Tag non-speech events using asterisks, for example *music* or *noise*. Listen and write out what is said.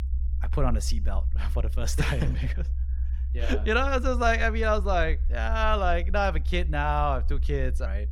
I put on a seatbelt for the first time. Because, *laughs* yeah. you know, it's just like I mean, I was like, yeah, like you now I have a kid. Now I have two kids, right?